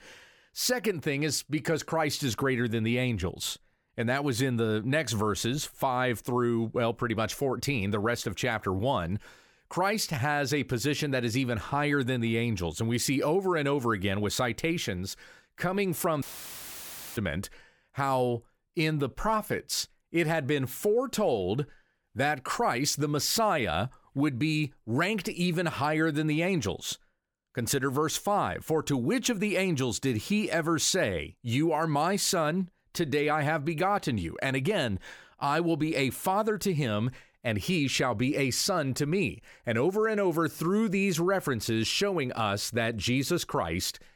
Second thing is because Christ is greater than the angels. And that was in the next verses, five through, well, pretty much 14, the rest of chapter one. Christ has a position that is even higher than the angels. And we see over and over again with citations coming from Testament how in the prophets it had been foretold that Christ, the Messiah, would be ranked even higher than the angels. Consider verse 5 For to which of the angels did he ever say, You are my son, today I have begotten you? And again, I will be a father to him. And he shall be a son to me. And over and over through these references, showing us that Jesus Christ